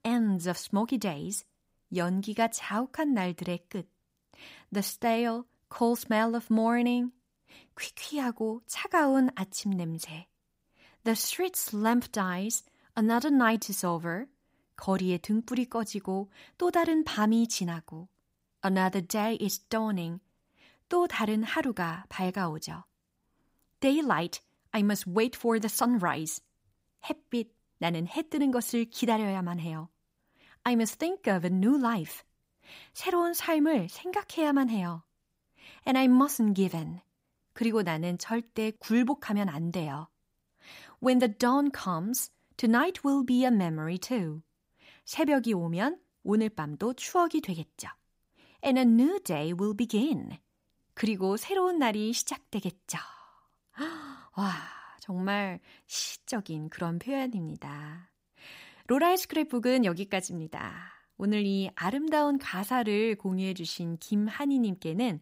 ends of smoky days. 연기가 자욱한 날들의 끝. The stale, cold smell of morning. 퀴퀴하고 차가운 아침 냄새. The street's lamp d i e s Another night is over. 거리의 등불이 꺼지고 또 다른 밤이 지나고. Another day is dawning. 또 다른 하루가 밝아오죠. Daylight, I must wait for the sunrise. 햇빛, 나는 해뜨는 것을 기다려야만 해요. I must think of a new life. 새로운 삶을 생각해야만 해요. And I mustn't give in. 그리고 나는 절대 굴복하면 안 돼요. When the dawn comes. Tonight will be a memory too. 새벽이 오면 오늘 밤도 추억이 되겠죠. And a new day will begin. 그리고 새로운 날이 시작되겠죠. 와 정말 시적인 그런 표현입니다. 로라이 스크랩북은 여기까지입니다. 오늘 이 아름다운 가사를 공유해주신 김한이님께는